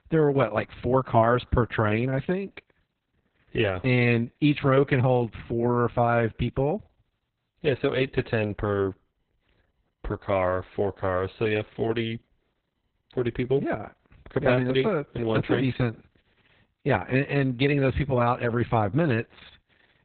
there were what like four cars per train i think yeah and each row can hold four or five people yeah so eight to ten per per car four cars so you have 40 40 people yeah Capacity yeah, I mean, that's a, in one That's train. a decent. Yeah. And, and getting those people out every five minutes